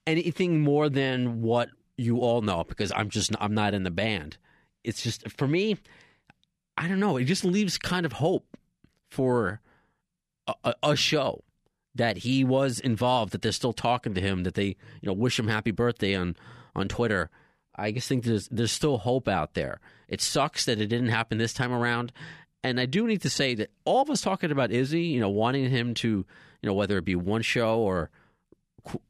anything more than what you all know because I'm just – I'm not in the band. It's just – for me, I don't know. It just leaves kind of hope for a, a, a show that he was involved that they're still talking to him that they you know wish him happy birthday on, on Twitter i just think there's there's still hope out there it sucks that it didn't happen this time around and i do need to say that all of us talking about izzy you know wanting him to you know whether it be one show or qu-